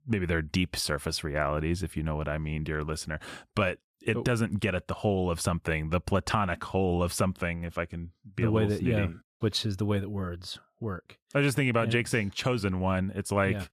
Maybe they're deep surface realities, if you know what I mean, dear listener. But it oh. doesn't get at the whole of something, the platonic whole of something, if I can be the able way that, to Yeah, me. which is the way that words work. I was just thinking about and Jake saying chosen one. It's like,